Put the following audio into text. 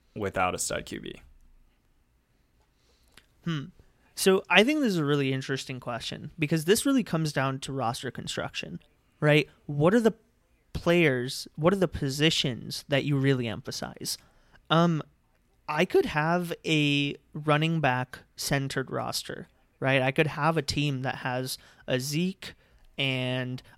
without a stud QB? Hmm. So I think this is a really interesting question because this really comes down to roster construction, right? What are the players what are the positions that you really emphasize um i could have a running back centered roster right i could have a team that has a zeke and